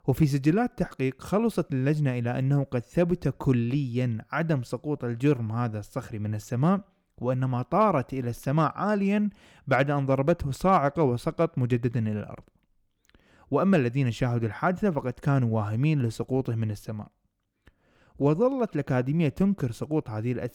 وفي سجلات تحقيق خلصت اللجنه الى انه قد ثبت كليا عدم سقوط الجرم هذا الصخري من السماء وانما طارت الى السماء عاليا بعد ان ضربته صاعقه وسقط مجددا الى الارض واما الذين شاهدوا الحادثه فقد كانوا واهمين لسقوطه من السماء وظلت الاكاديميه تنكر سقوط هذه